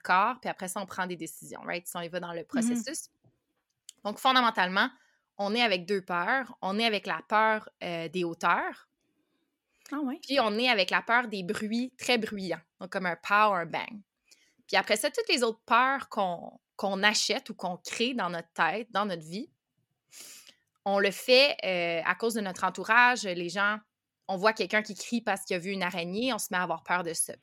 corps, puis après ça, on prend des décisions, right? Ça, si on y va dans le processus. Mm-hmm. Donc, fondamentalement, on est avec deux peurs. On est avec la peur euh, des hauteurs. Ah oui. Puis on est avec la peur des bruits très bruyants, donc comme un power bang. Puis après ça, toutes les autres peurs qu'on, qu'on achète ou qu'on crée dans notre tête, dans notre vie, on le fait euh, à cause de notre entourage, les gens... On voit quelqu'un qui crie parce qu'il a vu une araignée, on se met à avoir peur de ça.